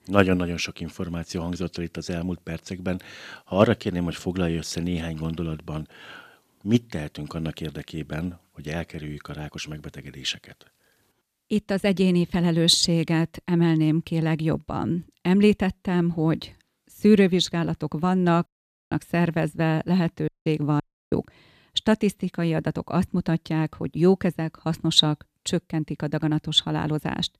Nagyon-nagyon sok információ hangzott el itt az elmúlt percekben. Ha arra kérném, hogy foglalj össze néhány gondolatban, mit tehetünk annak érdekében, hogy elkerüljük a rákos megbetegedéseket? Itt az egyéni felelősséget emelném ki jobban. Említettem, hogy szűrővizsgálatok vannak, vannak szervezve, lehetőség van rájuk. Statisztikai adatok azt mutatják, hogy jók ezek, hasznosak, csökkentik a daganatos halálozást.